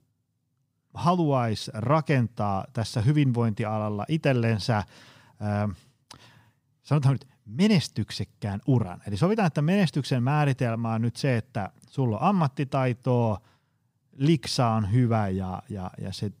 haluaisi rakentaa tässä hyvinvointialalla itsellensä, äh, sanotaan nyt menestyksekkään uran. Eli sovitaan, että menestyksen määritelmä on nyt se, että sulla on ammattitaitoa, liksaa on hyvä ja, ja, ja se